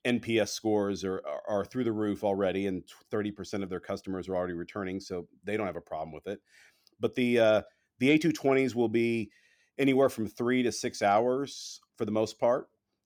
NPS scores are, are are through the roof already and 30% of their customers are already returning. So they don't have a problem with it. But the uh, the A220s will be anywhere from three to six hours for the most part.